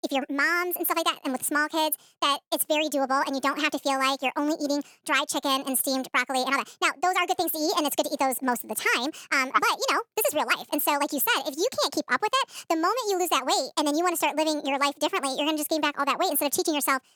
If you're moms and stuff like that, and with small kids, that it's very doable and you don't have to feel like you're only eating dried chicken and steamed broccoli and all that. Now, those are good things to eat and it's good to eat those most of the time. Um, yeah. But, you know, this is real life. And so, like you said, if you can't keep up with it, the moment you lose that weight and then you want to start living your life differently, you're going to just gain back all that weight instead of teaching yourself